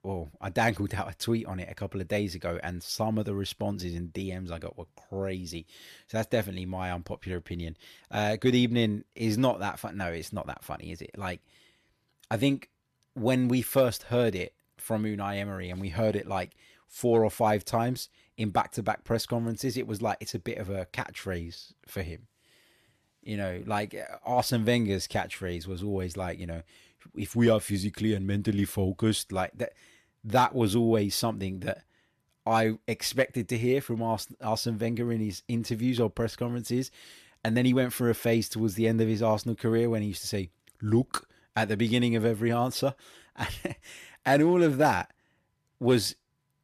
Well, I dangled out a tweet on it a couple of days ago, and some of the responses and DMs I got were crazy. So that's definitely my unpopular opinion. Uh good evening is not that fun. No, it's not that funny, is it? Like, I think when we first heard it from Unai Emery and we heard it like four or five times in back to back press conferences it was like it's a bit of a catchphrase for him you know like Arsene Wenger's catchphrase was always like you know if we are physically and mentally focused like that that was always something that i expected to hear from Ars- Arsene Wenger in his interviews or press conferences and then he went through a phase towards the end of his Arsenal career when he used to say look at the beginning of every answer and all of that was